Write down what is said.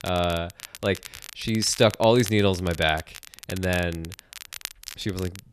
like, she stuck all these needles in my back, and then she was like,